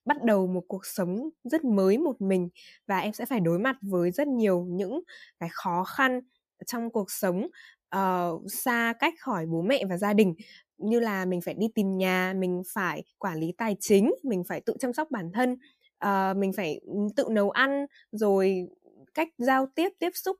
bắt đầu một cuộc sống rất mới một mình và em sẽ phải đối mặt với rất nhiều những cái khó khăn trong cuộc sống uh, xa cách khỏi bố mẹ và gia đình như là mình phải đi tìm nhà mình phải quản lý tài chính mình phải tự chăm sóc bản thân uh, mình phải tự nấu ăn rồi cách giao tiếp tiếp xúc